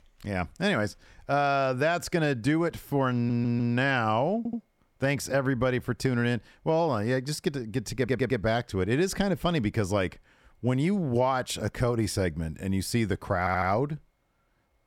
yeah, anyways, uh, that's gonna do it for now. Thanks everybody for tuning in. Well, hold on. yeah, just get to get to get back to it. It is kind of funny because, like, when you watch a Cody segment and you see the crowd,